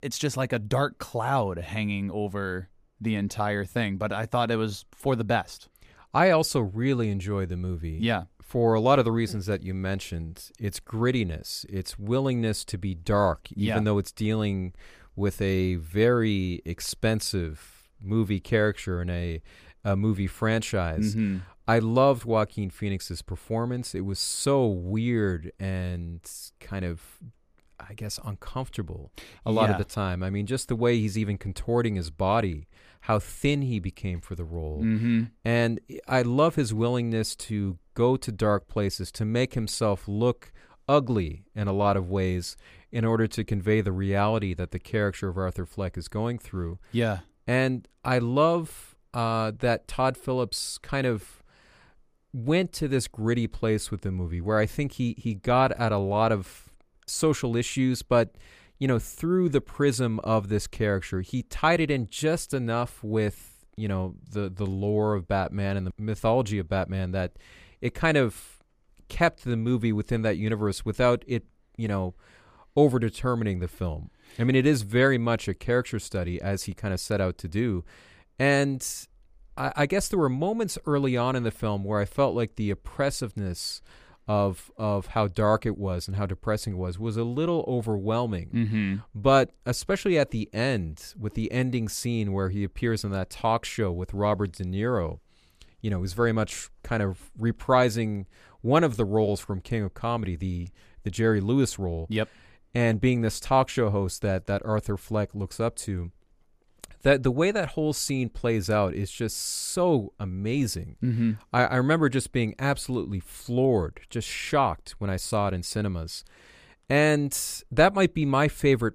it's just like a dark cloud hanging over the entire thing. But I thought it was for the best. I also really enjoy the movie. Yeah, for a lot of the reasons that you mentioned, it's grittiness, it's willingness to be dark, even yeah. though it's dealing with a very expensive. Movie character in a, a movie franchise. Mm-hmm. I loved Joaquin Phoenix's performance. It was so weird and kind of, I guess, uncomfortable a lot yeah. of the time. I mean, just the way he's even contorting his body, how thin he became for the role. Mm-hmm. And I love his willingness to go to dark places, to make himself look ugly in a lot of ways in order to convey the reality that the character of Arthur Fleck is going through. Yeah. And I love uh, that Todd Phillips kind of went to this gritty place with the movie where I think he he got at a lot of social issues, but you know, through the prism of this character, he tied it in just enough with, you know, the, the lore of Batman and the mythology of Batman that it kind of kept the movie within that universe without it, you know over-determining the film. I mean, it is very much a character study, as he kind of set out to do. And I, I guess there were moments early on in the film where I felt like the oppressiveness of of how dark it was and how depressing it was was a little overwhelming. Mm-hmm. But especially at the end, with the ending scene where he appears in that talk show with Robert De Niro, you know, he's very much kind of reprising one of the roles from King of Comedy, the, the Jerry Lewis role. Yep and being this talk show host that that Arthur Fleck looks up to that the way that whole scene plays out is just so amazing mm-hmm. I, I remember just being absolutely floored just shocked when i saw it in cinemas and that might be my